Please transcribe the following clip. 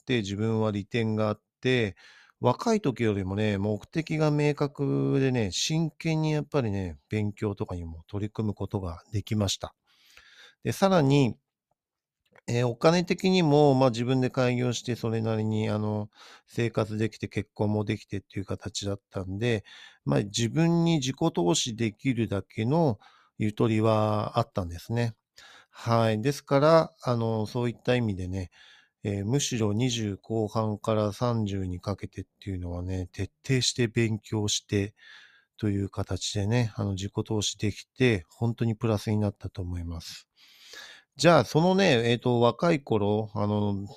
て自分は利点があって、若い時よりもね、目的が明確でね、真剣にやっぱりね、勉強とかにも取り組むことができました。で、さらに、えー、お金的にも、まあ自分で開業してそれなりに、あの、生活できて、結婚もできてっていう形だったんで、まあ自分に自己投資できるだけの、ゆとりはあったんですね。はい。ですから、あの、そういった意味でね、えー、むしろ20後半から30にかけてっていうのはね、徹底して勉強してという形でね、あの、自己投資できて、本当にプラスになったと思います。じゃあ、そのね、えっ、ー、と、若い頃、あの